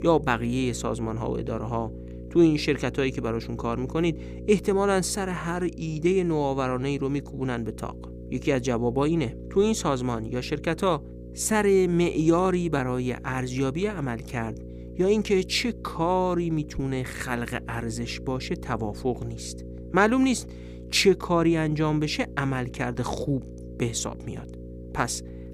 یا بقیه سازمان ها و اداره ها تو این شرکت هایی که براشون کار میکنید احتمالا سر هر ایده نوآورانه ای رو میکوبونن به تاق یکی از ها اینه تو این سازمان یا شرکت ها سر معیاری برای ارزیابی عمل کرد یا اینکه چه کاری میتونه خلق ارزش باشه توافق نیست معلوم نیست چه کاری انجام بشه عمل کرد خوب به حساب میاد پس